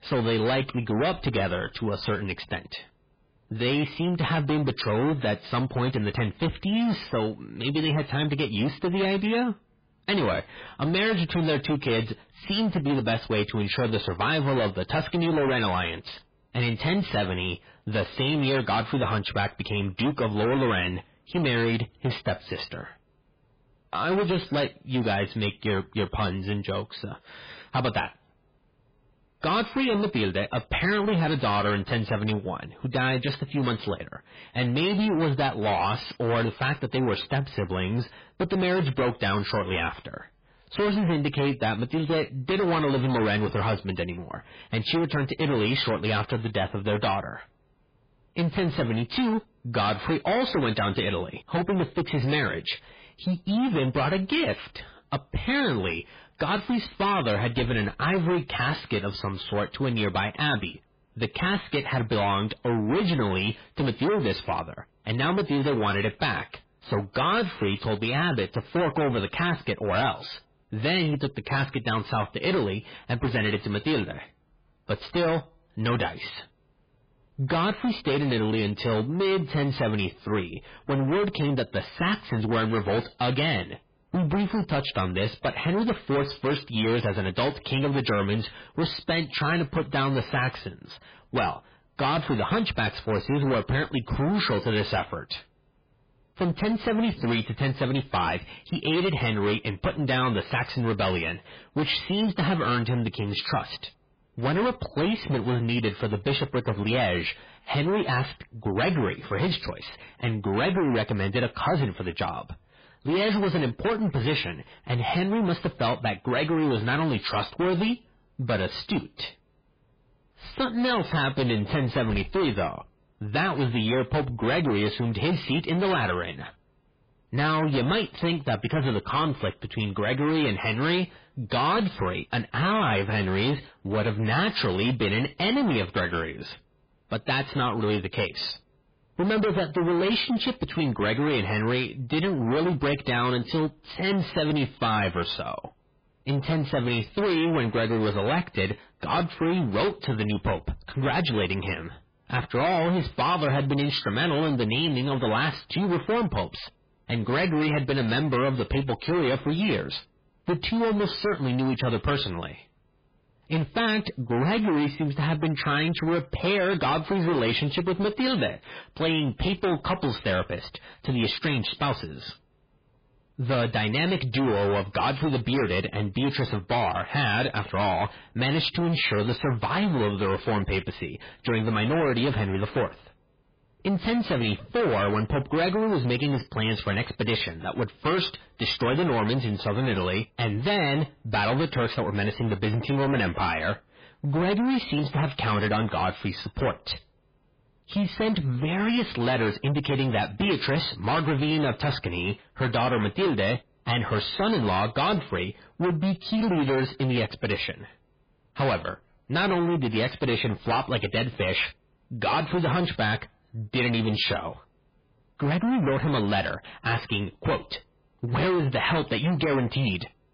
so they likely grew up together to a certain extent. They seem to have been betrothed at some point in the 1050s, so maybe they had time to get used to the idea? Anyway, a marriage between their two kids seemed to be the best way to ensure the survival of the Tuscany Lorraine alliance. And in 1070, the same year Godfrey the Hunchback became Duke of Lower Lorraine, he married his stepsister. I will just let you guys make your, your puns and jokes. Uh, how about that? Godfrey and Mathilde apparently had a daughter in 1071, who died just a few months later. And maybe it was that loss, or the fact that they were step siblings, but the marriage broke down shortly after. Sources indicate that Mathilde didn't want to live in Lorraine with her husband anymore, and she returned to Italy shortly after the death of their daughter. In 1072, Godfrey also went down to Italy, hoping to fix his marriage. He even brought a gift. Apparently, Godfrey's father had given an ivory casket of some sort to a nearby abbey. The casket had belonged originally to Mathilde's father, and now Mathilde wanted it back. So Godfrey told the abbot to fork over the casket or else. Then he took the casket down south to Italy and presented it to Matilde. But still, no dice. Godfrey stayed in Italy until mid 1073, when word came that the Saxons were in revolt again. We briefly touched on this, but Henry IV's first years as an adult king of the Germans were spent trying to put down the Saxons. Well, Godfrey the Hunchback's forces were apparently crucial to this effort. From 1073 to 1075, he aided Henry in putting down the Saxon rebellion, which seems to have earned him the king's trust. When a replacement was needed for the bishopric of Liège, Henry asked Gregory for his choice, and Gregory recommended a cousin for the job. Liège was an important position, and Henry must have felt that Gregory was not only trustworthy, but astute. Something else happened in 1073, though. That was the year Pope Gregory assumed his seat in the Lateran. Now, you might think that because of the conflict between Gregory and Henry, Godfrey, an ally of Henry's, would have naturally been an enemy of Gregory's. But that's not really the case. Remember that the relationship between Gregory and Henry didn't really break down until 1075 or so. In 1073, when Gregory was elected, Godfrey wrote to the new pope, congratulating him. After all, his father had been instrumental in the naming of the last two reform popes, and Gregory had been a member of the papal Curia for years. The two almost certainly knew each other personally. In fact, Gregory seems to have been trying to repair Godfrey’s relationship with Matilde, playing papal couples therapist, to the estranged spouses. The dynamic duo of Godfrey the Bearded and Beatrice of Bar had, after all, managed to ensure the survival of the Reformed Papacy during the minority of Henry IV. In 1074, when Pope Gregory was making his plans for an expedition that would first destroy the Normans in southern Italy, and then battle the Turks that were menacing the Byzantine Roman Empire, Gregory seems to have counted on Godfrey's support. He sent various letters indicating that Beatrice Margravine of Tuscany, her daughter Matilde, and her son-in-law Godfrey would be key leaders in the expedition. however, not only did the expedition flop like a dead fish, Godfrey the Hunchback didn't even show. Gregory wrote him a letter asking quote "Where is the help that you guaranteed?